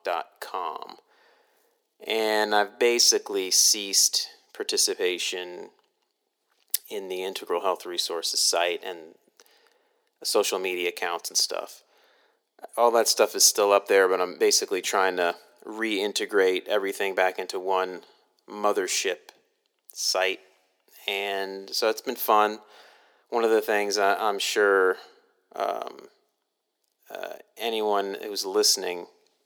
And I've basically ceased participation. In the Integral Health Resources site and social media accounts and stuff. All that stuff is still up there, but I'm basically trying to reintegrate everything back into one mothership site. And so it's been fun. One of the things I'm sure um, uh, anyone who's listening